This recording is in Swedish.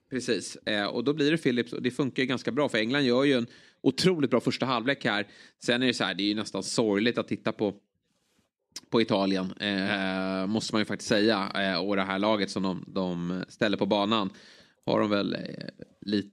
Precis, eh, och då blir det Philips och det funkar ju ganska bra. För England gör ju en otroligt bra första halvlek här. Sen är det så här, det är ju nästan sorgligt att titta på, på Italien, eh, måste man ju faktiskt säga. Eh, och det här laget som de, de ställer på banan har de väl